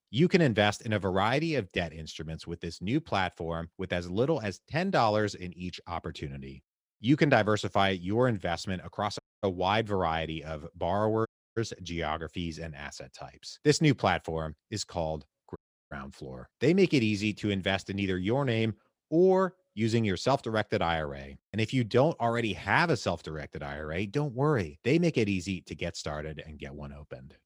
You can invest in a variety of debt instruments with this new platform with as little as $10 in each opportunity. You can diversify your investment across a wide variety of borrowers, geographies, and asset types. This new platform is called ground floor they make it easy to invest in either your name or using your self-directed ira and if you don't already have a self-directed ira don't worry they make it easy to get started and get one opened